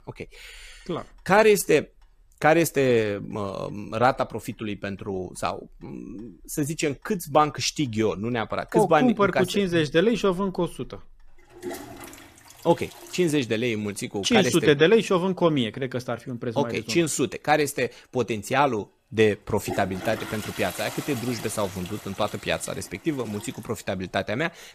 Ok. Clar. Care este, care este mă, rata profitului pentru sau să zicem, câți bani câștig eu? Nu neapărat? Câți o bani cumpăr cu case? 50 de lei și o vând cu 100. Ok, 50 de lei mulți cu 500 care 500 este... de lei și o vând cu 1000, cred că asta ar fi un preț okay, mai Ok, 500. Răzumă. Care este potențialul? de profitabilitate pentru piața aia, câte drujbe s-au vândut în toată piața respectivă, mulți cu profitabilitatea mea,